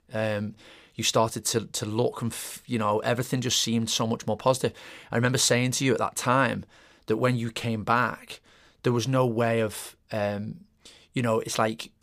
you started to to look, and f- you know everything just seemed so much more positive. I remember saying to you at that time that when you came back, there was no way of, um, you know, it's like